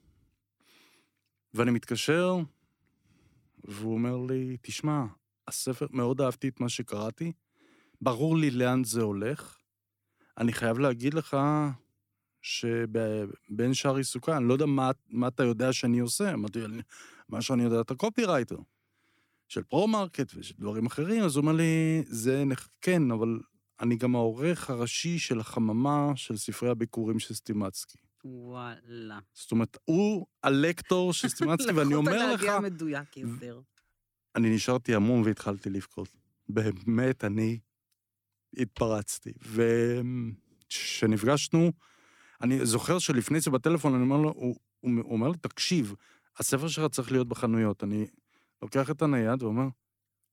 כתבת. שלחתי לו לא את העותק של הספר, ואני מתקשר, והוא אומר לי, תשמע, הספר, מאוד אהבתי את מה שקראתי, ברור לי לאן זה הולך. אני חייב להגיד לך שבין שאר עיסוקה, אני לא יודע מה, מה אתה יודע שאני עושה, אמרתי מה, מה שאני יודע אתה קופי רייטר, של פרו מרקט ושל דברים אחרים, אז הוא אמר לי, זה כן, אבל אני גם העורך הראשי של החממה של ספרי הביקורים של סטימצקי. וואלה. זאת אומרת, הוא הלקטור של סטימצקי, ואני אומר לך... אני נשארתי המום והתחלתי לבכות. באמת, אני התפרצתי. וכשנפגשנו, אני זוכר שלפני זה בטלפון, אני אומר לו, הוא אומר לו, תקשיב, הספר שלך צריך להיות בחנויות. אני לוקח את הנייד ואומר,